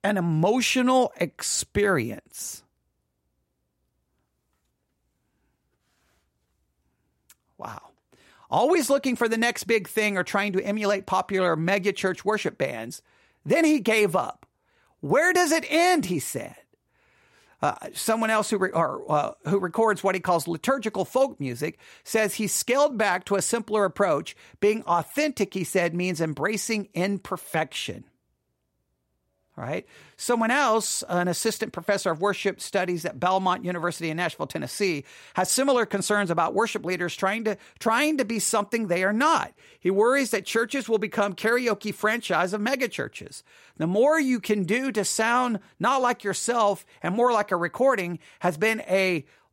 an emotional experience. Always looking for the next big thing or trying to emulate popular mega church worship bands, then he gave up. Where does it end? He said. Uh, someone else who, re- or, uh, who records what he calls liturgical folk music says he scaled back to a simpler approach. Being authentic, he said, means embracing imperfection. All right. Someone else, an assistant professor of worship studies at Belmont University in Nashville, Tennessee, has similar concerns about worship leaders trying to trying to be something they are not. He worries that churches will become karaoke franchise of megachurches. The more you can do to sound not like yourself and more like a recording has been a